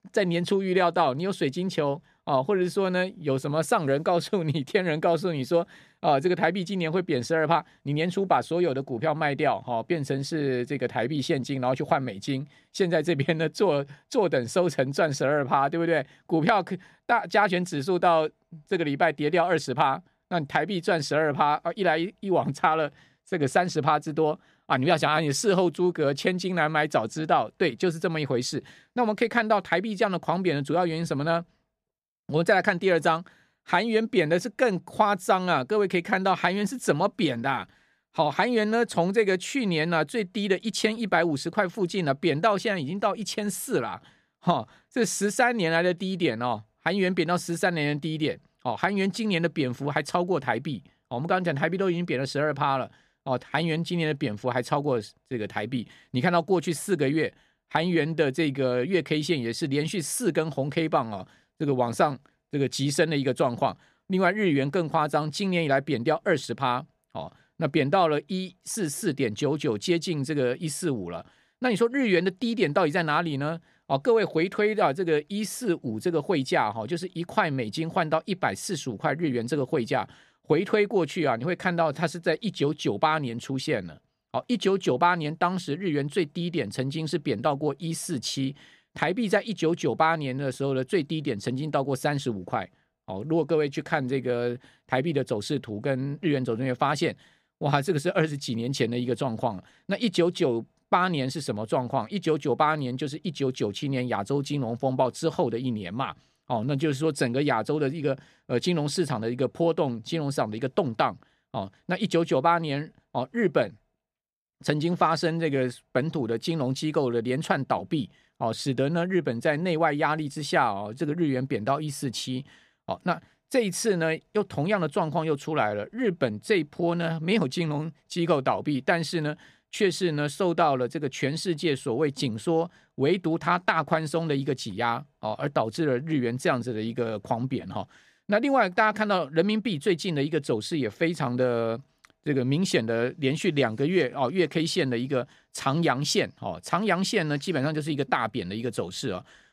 在年初预料到你有水晶球啊，或者是说呢，有什么上人告诉你，天人告诉你说，啊，这个台币今年会贬十二趴，你年初把所有的股票卖掉，哈、啊，变成是这个台币现金，然后去换美金，现在这边呢坐坐等收成赚十二趴，对不对？股票可大加权指数到这个礼拜跌掉二十趴，那台币赚十二趴啊，一来一往差了这个三十趴之多。啊，你不要想啊，你事后诸葛，千金难买早知道。对，就是这么一回事。那我们可以看到台币这样的狂贬的主要原因什么呢？我们再来看第二章，韩元贬的是更夸张啊！各位可以看到韩元是怎么贬的、啊。好，韩元呢，从这个去年呢、啊、最低的一千一百五十块附近呢、啊，贬到现在已经到一千四了。哈、哦，这十三年来的低点哦，韩元贬到十三年的低点。哦，韩元今年的贬幅还超过台币、哦。我们刚刚讲台币都已经贬了十二趴了。哦，韩元今年的贬幅还超过这个台币。你看到过去四个月韩元的这个月 K 线也是连续四根红 K 棒啊。这个往上这个急升的一个状况。另外日元更夸张，今年以来贬掉二十趴哦，那贬到了一四四点九九，接近这个一四五了。那你说日元的低点到底在哪里呢？哦，各位回推的这个一四五这个汇价哈、啊，就是一块美金换到一百四十五块日元这个汇价、啊。回推过去啊，你会看到它是在一九九八年出现的。哦一九九八年当时日元最低点曾经是贬到过一四七台币，在一九九八年的时候的最低点曾经到过三十五块。哦，如果各位去看这个台币的走势图跟日元走势图，发现哇，这个是二十几年前的一个状况那一九九八年是什么状况？一九九八年就是一九九七年亚洲金融风暴之后的一年嘛。哦，那就是说整个亚洲的一个呃金融市场的一个波动，金融市场的一个动荡。哦，那一九九八年哦，日本曾经发生这个本土的金融机构的连串倒闭，哦，使得呢日本在内外压力之下，哦，这个日元贬到一四七。哦，那这一次呢，又同样的状况又出来了。日本这一波呢，没有金融机构倒闭，但是呢。却是呢，受到了这个全世界所谓紧缩，唯独它大宽松的一个挤压哦，而导致了日元这样子的一个狂贬哈、哦。那另外大家看到人民币最近的一个走势也非常的这个明显的，连续两个月哦月 K 线的一个长阳线哦，长阳线呢基本上就是一个大贬的一个走势啊、哦